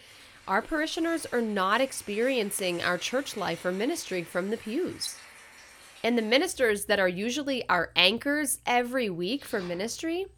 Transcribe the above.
our parishioners are not experiencing our church life or ministry from the pews. And the ministers that are usually our anchors every week for ministry